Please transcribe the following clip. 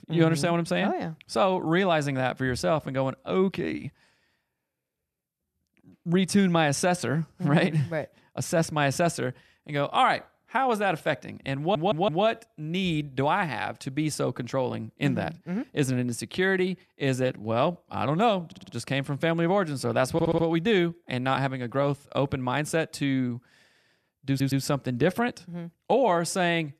You mm-hmm. understand what I'm saying? Oh, yeah. So, realizing that for yourself and going, okay, retune my assessor, right? right. Assess my assessor and go, all right, how is that affecting? And what need do I have to be so controlling in mm-hmm. that? Mm-hmm. Is it an insecurity? Is it, well, I don't know, just came from family of origin. So that's what we do. And not having a growth open mindset to, do something different mm-hmm. or saying